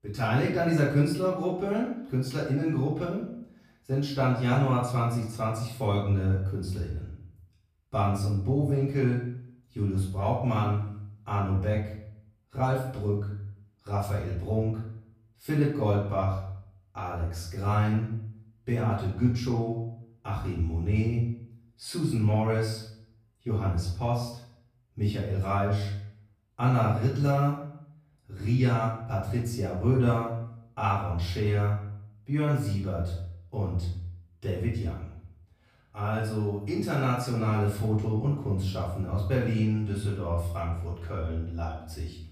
Beteiligt an dieser Künstlergruppe, Künstlerinnengruppe, sind stand Januar 2020 folgende Künstlerinnen Banz und Bowinkel, Julius Braukmann, Arno Beck, Ralf Brück, Raphael Brunk, Philipp Goldbach, Alex Grein, Beate Gütschow, Achim Monet, Susan Morris, Johannes Post, Michael Reisch, Anna Riddler, Ria Patricia Röder, Aaron Scheer, Björn Siebert und David Young. Also internationale Foto- und Kunstschaffende aus Berlin, Düsseldorf, Frankfurt, Köln, Leipzig,